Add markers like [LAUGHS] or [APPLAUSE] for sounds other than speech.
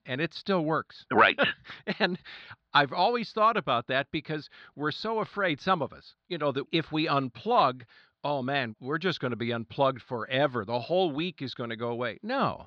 and it still works. Right. [LAUGHS] And I've always thought about that because we're so afraid, some of us, you know, that if we unplug, oh man, we're just going to be unplugged forever. The whole week is going to go away. No,